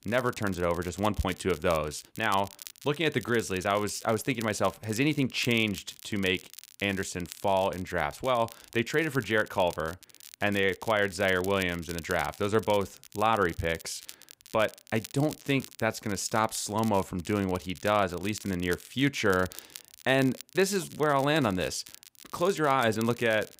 never turns it over, just 1.2 of those. Now, looking at the Grizzlies, I was I was thinking to myself, has anything changed to make Anderson fall in drafts? Well, they traded for Jarrett Culver and they acquired Zaire Williams in the draft. Those are both lottery picks, but I don't think that's going to stop Slowmo from doing what he does at least in the near future. And this is where I'll land on this. Close your eyes and look at